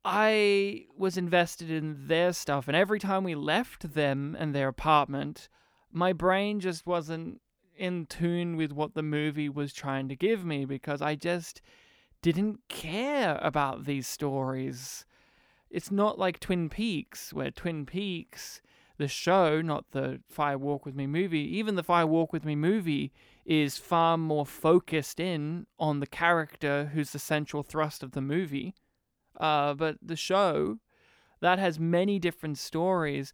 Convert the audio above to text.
i was invested in their stuff and every time we left them and their apartment my brain just wasn't in tune with what the movie was trying to give me because i just didn't care about these stories it's not like twin peaks where twin peaks the show not the fire walk with me movie even the fire walk with me movie is far more focused in on the character who's the central thrust of the movie uh, but the show that has many different stories.